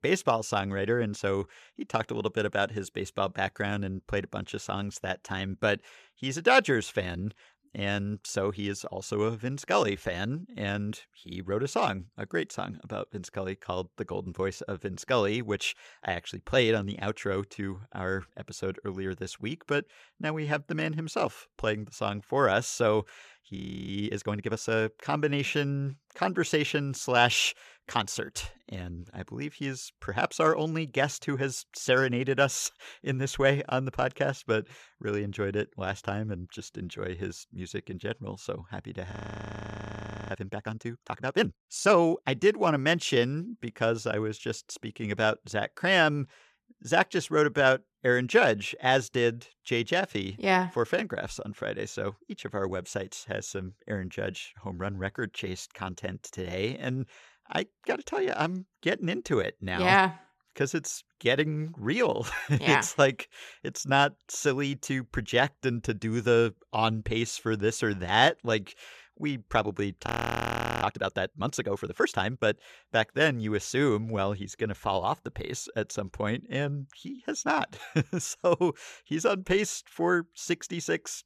baseball songwriter. And so he talked a little bit about his baseball background and played a bunch of songs that time. But he's a Dodgers fan. And so he is also a Vince Gully fan, and he wrote a song, a great song about Vin Scully called The Golden Voice of Vince Gully, which I actually played on the outro to our episode earlier this week, but now we have the man himself playing the song for us, so he is going to give us a combination Conversation slash concert. And I believe he's perhaps our only guest who has serenaded us in this way on the podcast, but really enjoyed it last time and just enjoy his music in general. So happy to have him back on to talk about Vin. So I did want to mention, because I was just speaking about Zach Cram. Zach just wrote about Aaron Judge, as did Jay Jaffe yeah. for FanGraphs on Friday. So each of our websites has some Aaron Judge home run record chase content today, and I got to tell you, I'm getting into it now, yeah, because it's getting real. Yeah. it's like it's not silly to project and to do the on pace for this or that, like we probably talked about that months ago for the first time but back then you assume well he's going to fall off the pace at some point and he has not so he's on pace for 66